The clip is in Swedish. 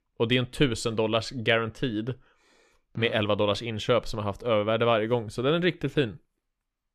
och det är en 1000 dollars mm. Med 11 dollars inköp Som har haft övervärde varje gång Så den är riktigt fin